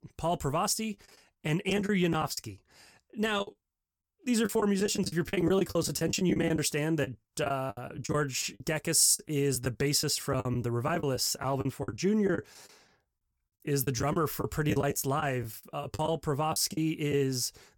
Paul Pravosti, and Andrew Yanofsky. Now, these are four musicians. If you're paying really close attention, you may understand that. Uh, George Gekes is the bassist from The Revivalists. Alvin Ford Jr. is the drummer for Pretty Lights Live. Uh, Paul provovsky is